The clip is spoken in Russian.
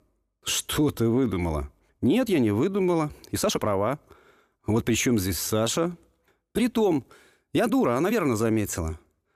«Что ты выдумала?» «Нет, я не выдумала. И Саша права». «Вот при чем здесь Саша?» «Притом, я дура, она верно заметила».